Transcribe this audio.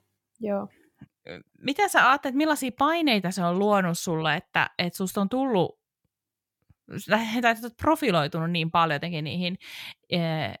joo. Mitä sä ajattelet, millaisia paineita se on luonut sulle, että, että susta on tullut tai että olet profiloitunut niin paljon jotenkin niihin, äh,